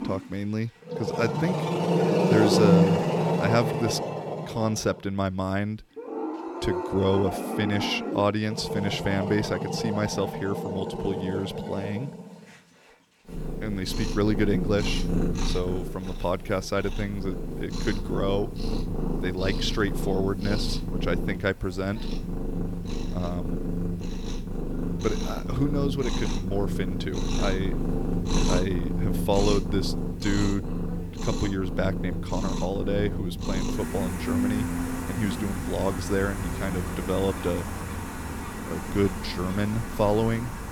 mainly because I think there's a I have this concept in my mind to grow a Finnish audience, Finnish fan base. I could see myself here for multiple years playing and they speak really good English. So from the podcast side of things it, it could grow. They like straightforwardness, which I think I present. Um, but it, uh, who knows what it could morph into? I I have followed this dude a couple years back named Connor Holiday, who was playing football in Germany, and he was doing vlogs there, and he kind of developed a a good German following,